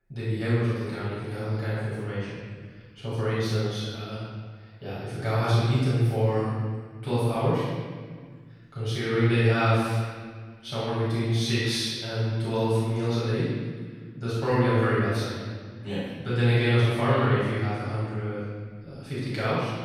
the behaviors of the cow and if you have the kind of information So for instance uh, yeah if a cow hasn't eaten for 12 hours considering they have somewhere between six and 12 meals a day that's probably a very bad sign yeah but then again as a farmer if you have 150 cows